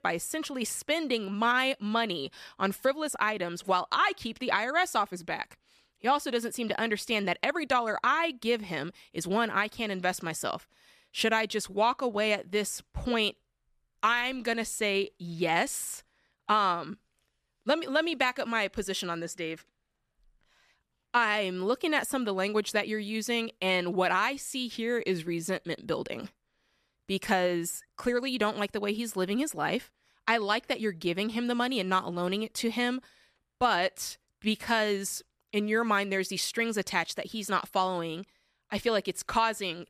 by essentially spending my money on frivolous items while I keep the IRS office back. He also doesn't seem to understand that every dollar I give him is one I can't invest myself. Should I just walk away at this point? I'm gonna say yes. Um, let me let me back up my position on this, Dave. I am looking at some of the language that you're using and what I see here is resentment building. Because clearly you don't like the way he's living his life. I like that you're giving him the money and not loaning it to him, but because in your mind there's these strings attached that he's not following, I feel like it's causing